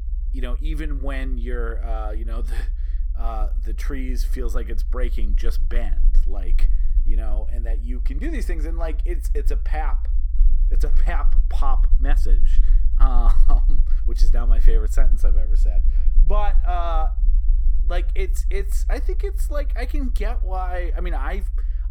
you know even when you're uh you know the uh the trees feels like it's breaking just bend like you know and that you can do these things and like it's it's a pap it's a pap pop message um which is now my favorite sentence i've ever said but uh like it's it's i think it's like i can get why i mean i